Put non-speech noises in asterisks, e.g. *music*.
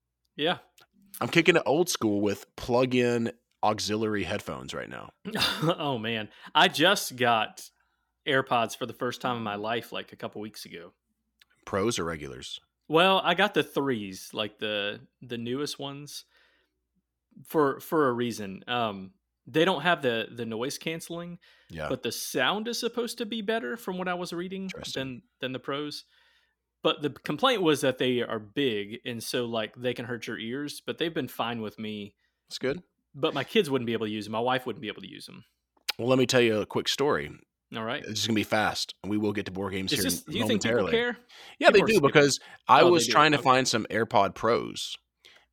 yeah i'm kicking it old school with plug-in auxiliary headphones right now *laughs* oh man i just got airpods for the first time in my life like a couple weeks ago pros or regulars well, I got the 3s, like the the newest ones for for a reason. Um they don't have the, the noise canceling, yeah. but the sound is supposed to be better from what I was reading than than the pros. But the complaint was that they are big and so like they can hurt your ears, but they've been fine with me. It's good. But my kids wouldn't be able to use them. My wife wouldn't be able to use them. Well, let me tell you a quick story. All right, It's just gonna be fast and we will get to board games this, here. Do you momentarily. think people care? Yeah, people they do because I oh, was trying to find some AirPod Pros